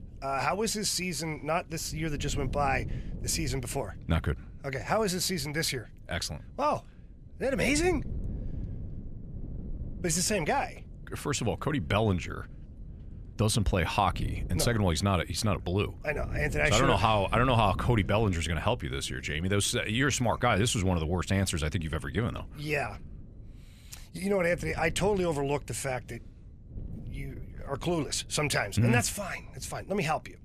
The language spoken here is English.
uh, how was his season, not this year that just went by, the season before? Not good. Okay, how was his season this year? Excellent. Wow, is that amazing? But he's the same guy. First of all, Cody Bellinger doesn't play hockey. And no. second of all, he's not a, he's not a Blue. I know. Anthony, so I sure don't know how I don't know how Cody Bellinger is going to help you this year, Jamie. Those, you're a smart guy. This was one of the worst answers I think you've ever given, though. Yeah. You know what, Anthony? I totally overlooked the fact that you are clueless sometimes, mm-hmm. and that's fine. That's fine. Let me help you.